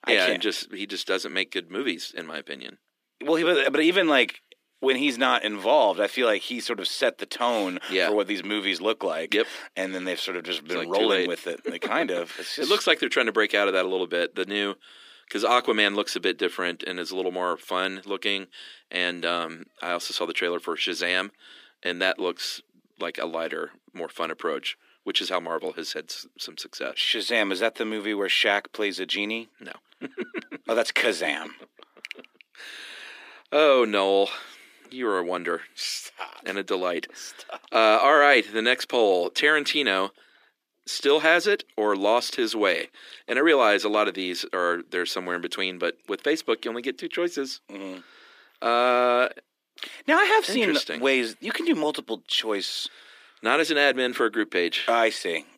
Yeah, I and just he just doesn't make good movies, in my opinion. Well, he, but even like when he's not involved, I feel like he sort of set the tone yeah. for what these movies look like. Yep, and then they've sort of just it's been like rolling with it. They kind of—it looks like they're trying to break out of that a little bit. The new because Aquaman looks a bit different and is a little more fun looking. And um, I also saw the trailer for Shazam. And that looks like a lighter, more fun approach, which is how Marvel has had some success. Shazam, is that the movie where Shaq plays a genie? No. oh, that's Kazam. oh, Noel, you're a wonder Stop. and a delight. Stop. Uh, all right, the next poll Tarantino still has it or lost his way? And I realize a lot of these are there somewhere in between, but with Facebook, you only get two choices. Mm-hmm. Uh, now, I have seen ways you can do multiple choice. Not as an admin for a group page. Oh, I see. Is, yeah.